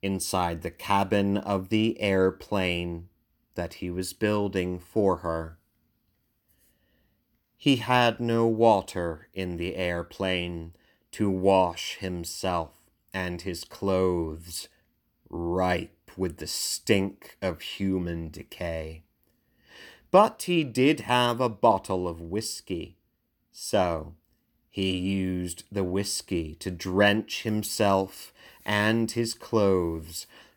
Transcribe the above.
inside the cabin of the airplane that he was building for her. He had no water in the airplane to wash himself and his clothes ripe with the stink of human decay but he did have a bottle of whiskey so he used the whiskey to drench himself and his clothes